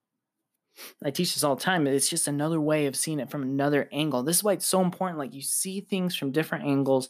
i teach this all the time it's just another way of seeing it from another angle this is why it's so important like you see things from different angles